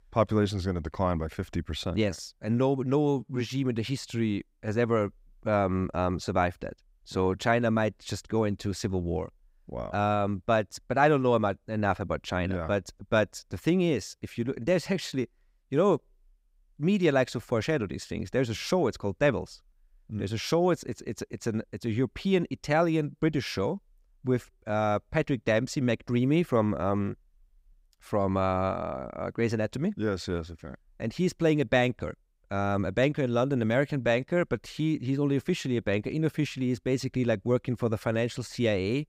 Population is going to decline by fifty percent. Yes, and no no regime in the history has ever um, um, survived that. So China might just go into civil war. Wow. Um, but but I don't know about, enough about China. Yeah. But but the thing is, if you look, there's actually, you know. Media likes to foreshadow these things. There's a show. It's called Devils. Mm-hmm. There's a show. It's it's it's it's an, it's a European Italian British show with uh, Patrick Dempsey, McDreamy from um, from uh, Grey's Anatomy. Yes, yes, okay. And he's playing a banker, um, a banker in London, American banker, but he he's only officially a banker. Inofficially, he's basically like working for the financial CIA,